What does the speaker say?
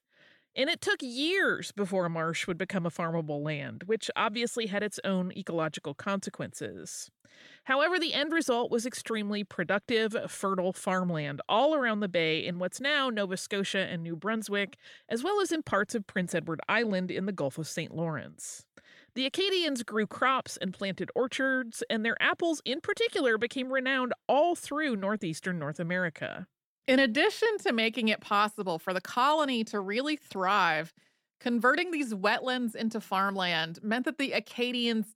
And it took years before marsh would become a farmable land, which obviously had its own ecological consequences. However, the end result was extremely productive, fertile farmland all around the bay in what's now Nova Scotia and New Brunswick, as well as in parts of Prince Edward Island in the Gulf of St. Lawrence. The Acadians grew crops and planted orchards, and their apples in particular became renowned all through northeastern North America. In addition to making it possible for the colony to really thrive, converting these wetlands into farmland meant that the Acadians